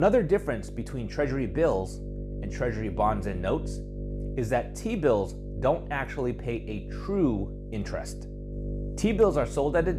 difference between Treasury bills and Treasury bonds and notes is that T-bills don't actually pay a true interest. T-bills are sold at a